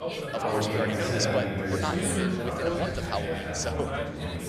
Of course, we already know this, but we're not even within a month of Halloween, so